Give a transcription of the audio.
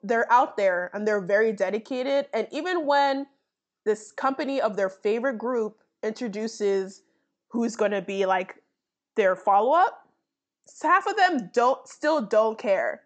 they're out there and they're very dedicated and even when this company of their favorite group introduces who's going to be like their follow up Half of them don't still don't care.